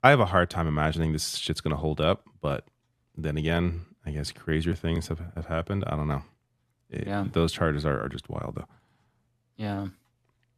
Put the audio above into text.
i, I have a hard time imagining this shit's gonna hold up but then again i guess crazier things have, have happened i don't know it, yeah. those charges are, are just wild though yeah